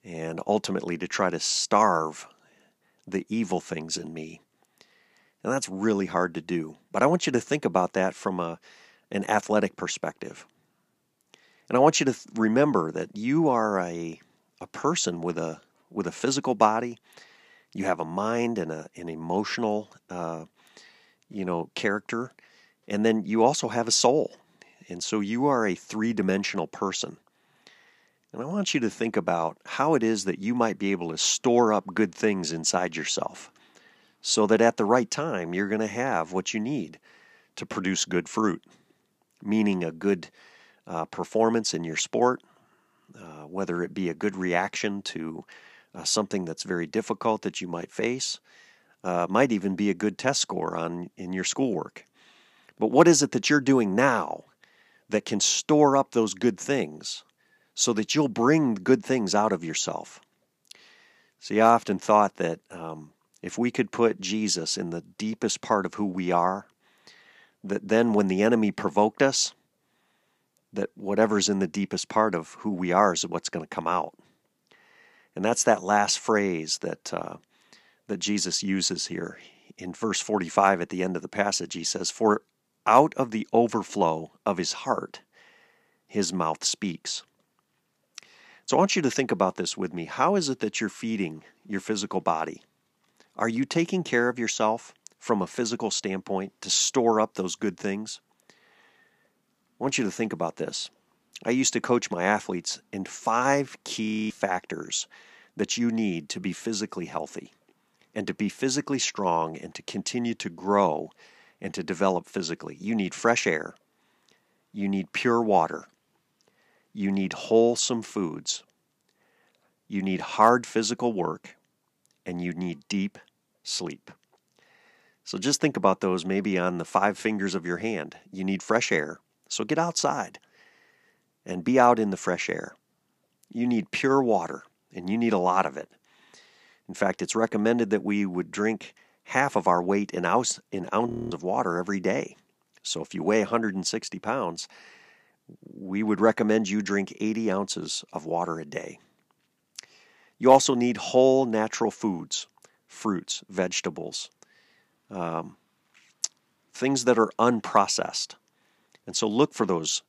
and ultimately to try to starve the evil things in me and that 's really hard to do, but I want you to think about that from a an athletic perspective, and I want you to th- remember that you are a a person with a with a physical body, you have a mind and a, an emotional, uh, you know, character, and then you also have a soul, and so you are a three dimensional person. And I want you to think about how it is that you might be able to store up good things inside yourself, so that at the right time you're going to have what you need to produce good fruit, meaning a good uh, performance in your sport. Uh, whether it be a good reaction to uh, something that's very difficult that you might face, uh, might even be a good test score on, in your schoolwork. But what is it that you're doing now that can store up those good things so that you'll bring good things out of yourself? See, I often thought that um, if we could put Jesus in the deepest part of who we are, that then when the enemy provoked us, that whatever's in the deepest part of who we are is what's going to come out. And that's that last phrase that, uh, that Jesus uses here in verse 45 at the end of the passage. He says, For out of the overflow of his heart, his mouth speaks. So I want you to think about this with me. How is it that you're feeding your physical body? Are you taking care of yourself from a physical standpoint to store up those good things? I want you to think about this. I used to coach my athletes in five key factors that you need to be physically healthy and to be physically strong and to continue to grow and to develop physically. You need fresh air. You need pure water. You need wholesome foods. You need hard physical work and you need deep sleep. So just think about those maybe on the five fingers of your hand. You need fresh air so get outside and be out in the fresh air. you need pure water and you need a lot of it. in fact, it's recommended that we would drink half of our weight in ounces of water every day. so if you weigh 160 pounds, we would recommend you drink 80 ounces of water a day. you also need whole natural foods, fruits, vegetables, um, things that are unprocessed. And so look for those